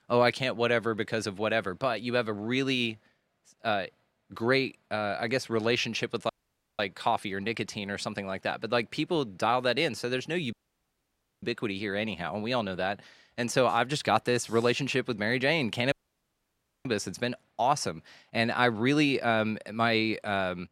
oh i can't whatever because of whatever but you have a really uh, great uh, i guess relationship with like coffee or nicotine or something like that but like people dial that in so there's no ubiquity here anyhow and we all know that and so I've just got this relationship with Mary Jane cannabis. It's been awesome, and I really um, my, um,